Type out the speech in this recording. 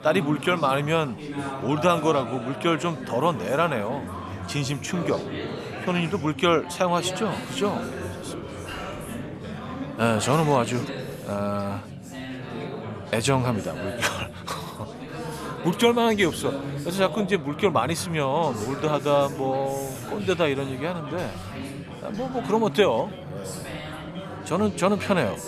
물결 많으면 올드한 거라고 물결 좀 덜어 내라네요. 진심 충격. 현우님도 물결 사용하시죠? 그죠? 좋습니다 에, 저는 뭐 아주 에, 애정합니다 물결. 물결만한 게 없어. 그래서 자꾸 이제 물결 많이 쓰면 올드하다, 뭐 꼰대다 이런 얘기하는데 뭐뭐 뭐 그럼 어때요? 에. 저는 저는 편해요